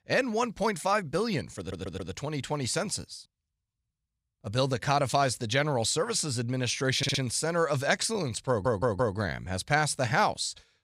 and $1.5 billion for the 2020 Census. A bill that codifies the General Services Administration's Center of Excellence program has passed the House.